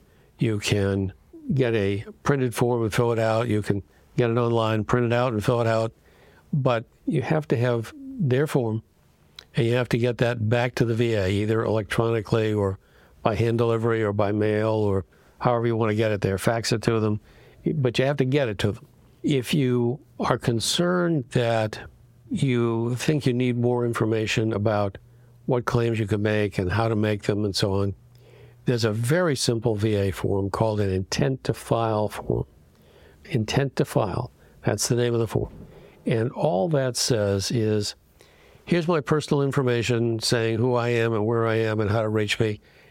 you can get a printed form and fill it out you can get it online print it out and fill it out but you have to have their form and you have to get that back to the VA either electronically or by hand delivery or by mail or however you want to get it there, fax it to them. But you have to get it to them. If you are concerned that you think you need more information about what claims you can make and how to make them and so on, there's a very simple VA form called an intent to file form. Intent to file, that's the name of the form. And all that says is, Here's my personal information saying who I am and where I am and how to reach me.